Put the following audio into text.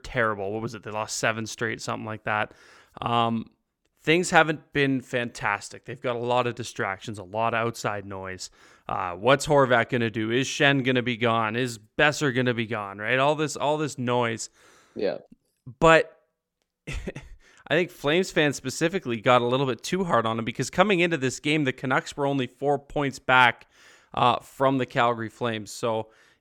terrible. What was it? They lost seven straight, something like that. Um, things haven't been fantastic. They've got a lot of distractions, a lot of outside noise. Uh, what's Horvath gonna do? Is Shen gonna be gone? Is Besser gonna be gone? Right? All this all this noise. Yeah. But I think Flames fans specifically got a little bit too hard on them because coming into this game the Canucks were only 4 points back uh, from the Calgary Flames. So